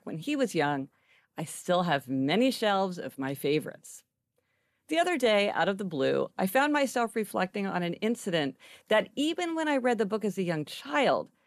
when he was young, I still have many shelves of my favorites. The other day, out of the blue, I found myself reflecting on an incident that, even when I read the book as a young child,